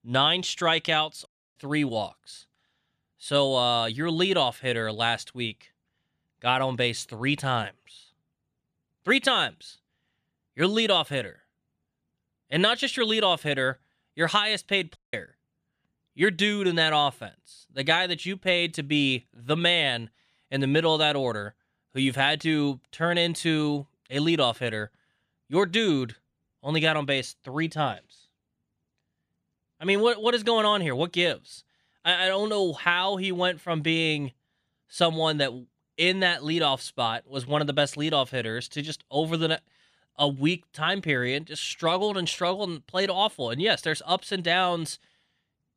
nine strikeouts, three walks. So, uh, your leadoff hitter last week got on base three times. Three times. Your leadoff hitter. And not just your leadoff hitter, your highest paid player, your dude in that offense, the guy that you paid to be the man in the middle of that order, who you've had to turn into a leadoff hitter, your dude only got on base three times. I mean, what, what is going on here? What gives? I don't know how he went from being someone that, in that leadoff spot, was one of the best leadoff hitters to just over the a week time period just struggled and struggled and played awful. And yes, there's ups and downs